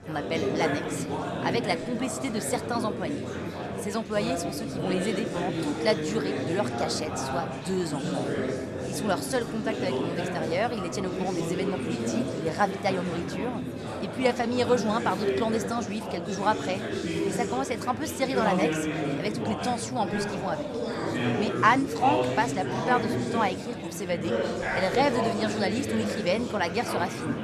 appelle l'annexe, avec la complicité de certains employés. Ces employés sont ceux qui vont les aider pendant toute la durée de leur cachette, soit deux ans quand même. Ils sont leur seul contact avec le monde extérieur, ils les tiennent au courant des événements politiques, ils les ravitaillent en nourriture. Et puis la famille est rejointe par d'autres clandestins juifs quelques jours après, et ça commence à être un peu serré dans l'annexe, avec toutes les tensions en plus qui vont avec. Mais Anne Frank passe la plupart de son temps à écrire pour s'évader. Elle rêve de devenir journaliste ou écrivaine quand la guerre sera finie.